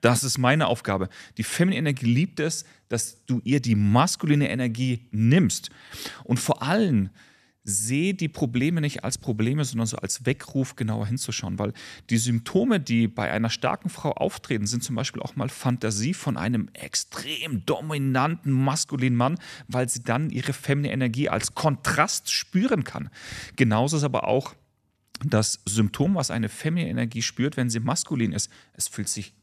Das ist meine Aufgabe. Die feminine Energie liebt es, dass du ihr die maskuline Energie nimmst und vor allem Sehe die Probleme nicht als Probleme, sondern so als Weckruf, genauer hinzuschauen, weil die Symptome, die bei einer starken Frau auftreten, sind zum Beispiel auch mal Fantasie von einem extrem dominanten maskulinen Mann, weil sie dann ihre feminine Energie als Kontrast spüren kann. Genauso ist aber auch das Symptom, was eine feminine Energie spürt, wenn sie maskulin ist. Es fühlt sich